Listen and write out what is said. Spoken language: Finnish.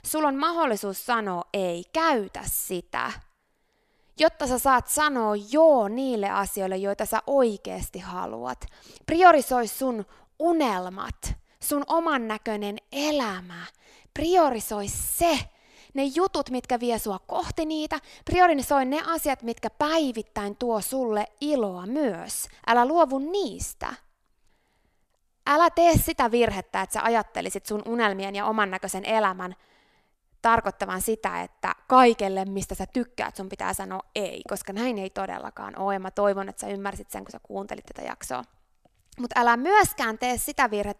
sulla on mahdollisuus sanoa ei, käytä sitä. Jotta sä saat sanoa joo niille asioille, joita sä oikeasti haluat. Priorisoi sun unelmat, sun oman näköinen elämä. Priorisoi se, ne jutut, mitkä vie sua kohti niitä. Priorisoi ne asiat, mitkä päivittäin tuo sulle iloa myös. Älä luovu niistä. Älä tee sitä virhettä, että sä ajattelisit sun unelmien ja oman näköisen elämän. Tarkoittavan sitä, että kaikelle, mistä sä tykkäät, sun pitää sanoa ei, koska näin ei todellakaan ole. Ja mä toivon, että sä ymmärsit sen, kun sä kuuntelit tätä jaksoa. Mutta älä myöskään tee sitä